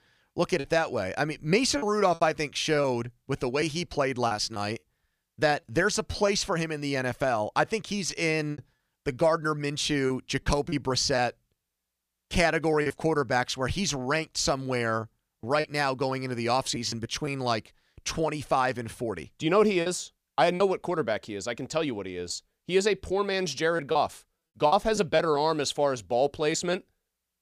Look at it that way. I mean, Mason Rudolph, I think, showed with the way he played last night that there's a place for him in the NFL. I think he's in the Gardner Minshew, Jacoby Brissett category of quarterbacks where he's ranked somewhere right now going into the offseason between like 25 and 40. Do you know what he is? I know what quarterback he is. I can tell you what he is. He is a poor man's Jared Goff. Goff has a better arm as far as ball placement.